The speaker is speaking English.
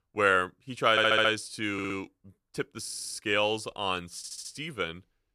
where he tries to tip the scales on Steven